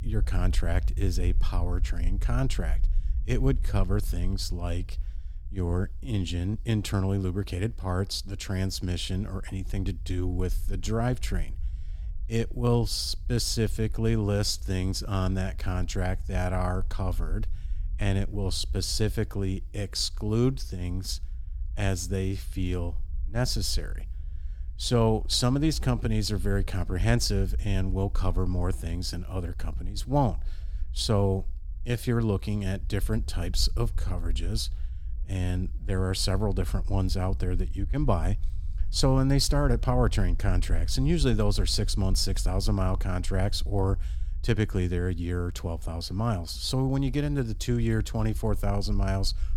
your contract is a powertrain contract it would cover things like your engine, internally lubricated parts, the transmission or anything to do with the drivetrain. It will specifically list things on that contract that are covered and it will specifically exclude things as they feel necessary. So some of these companies are very comprehensive and will cover more things than other companies won't. So if you're looking at different types of coverages, and there are several different ones out there that you can buy. So, and they start at powertrain contracts, and usually those are six months, 6,000 mile contracts, or typically they're a year or 12,000 miles. So, when you get into the two year, 24,000 miles,